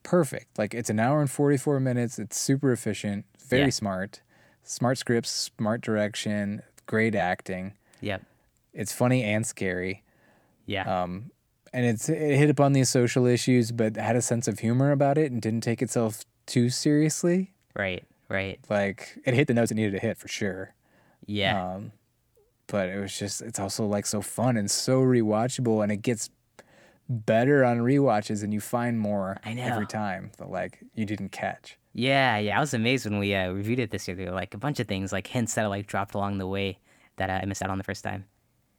Perfect. Like it's an hour and forty four minutes. It's super efficient. Very yeah. smart. Smart scripts, smart direction, great acting. Yep. It's funny and scary. Yeah. Um and it's it hit upon these social issues, but had a sense of humor about it and didn't take itself too seriously. Right, right. Like it hit the notes it needed to hit for sure. Yeah. Um, but it was just it's also like so fun and so rewatchable and it gets better on rewatches and you find more every time that like you didn't catch yeah yeah I was amazed when we uh, reviewed it this year there were, like a bunch of things like hints that I, like dropped along the way that uh, I missed out on the first time